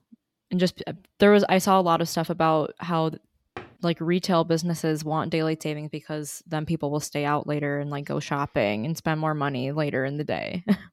and just there was I saw a lot of stuff about how like retail businesses want daylight savings because then people will stay out later and like go shopping and spend more money later in the day